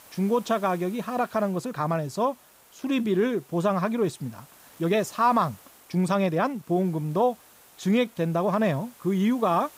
중고차 가격이 하락하는 것을 감안해서 수리비를 보상하기로 했습니다. 여기에 사망, 중상에 대한 보험금도 증액된다고 하네요. 그 이유가